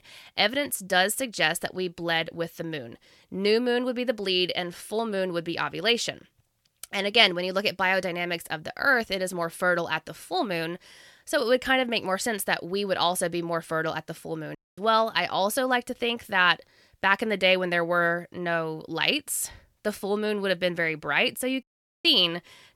evidence does suggest that we bled with the moon. New moon would be the bleed and full moon would be ovulation. And again, when you look at biodynamics of the earth, it is more fertile at the full moon, so it would kind of make more sense that we would also be more fertile at the full moon well. I also like to think that back in the day when there were no lights, the full moon would have been very bright, so you could seen